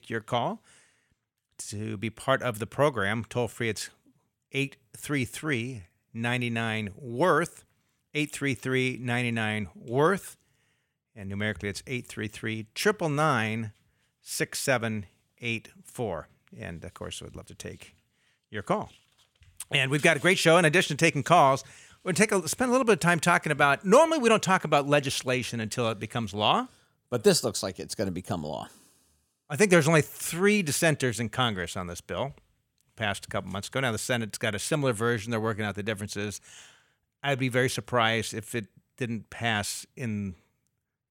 your call to be part of the program, toll free, it's 833 99 Worth, 833 99 Worth. And numerically, it's 833 6784 And, of course, we'd love to take your call. And we've got a great show. In addition to taking calls, we're going to spend a little bit of time talking about... Normally, we don't talk about legislation until it becomes law. But this looks like it's going to become law. I think there's only three dissenters in Congress on this bill. Passed a couple months ago. Now, the Senate's got a similar version. They're working out the differences. I'd be very surprised if it didn't pass in...